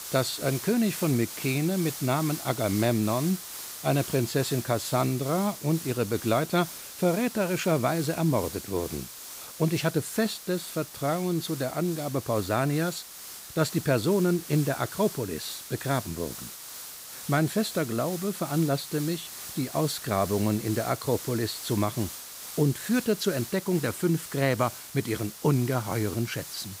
dass ein König von Mykene mit Namen Agamemnon, eine Prinzessin Kassandra und ihre Begleiter verräterischerweise ermordet wurden. Und ich hatte festes Vertrauen zu der Angabe Pausanias, dass die Personen in der Akropolis begraben wurden. Mein fester Glaube veranlasste mich, die Ausgrabungen in der Akropolis zu machen und führte zur Entdeckung der fünf Gräber mit ihren ungeheuren Schätzen.